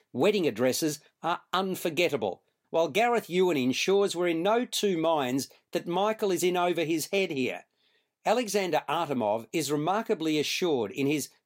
wedding addresses are unforgettable, while Gareth Ewan ensures we're in no two minds that Michael is in over his head here. Alexander Artemov is remarkably assured in his